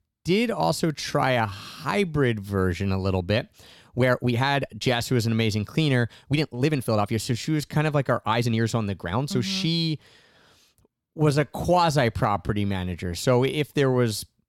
did also try a hybrid version a little bit where we had Jess, who was an amazing cleaner. We didn't live in Philadelphia. So she was kind of like our eyes and ears on the ground. So mm-hmm. she was a quasi property manager. So if there was